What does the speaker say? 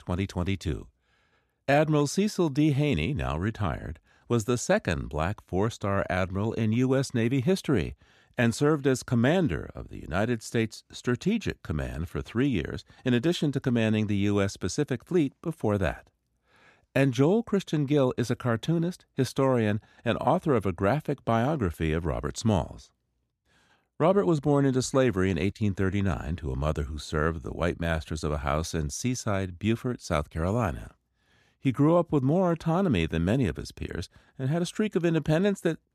twenty two. Admiral Cecil D. Haney, now retired, was the second black four star admiral in U. S. Navy history and served as commander of the United States Strategic Command for three years, in addition to commanding the U. S Pacific Fleet before that. And Joel Christian Gill is a cartoonist, historian, and author of a graphic biography of Robert Smalls. Robert was born into slavery in 1839 to a mother who served the white masters of a house in seaside Beaufort, South Carolina. He grew up with more autonomy than many of his peers and had a streak of independence that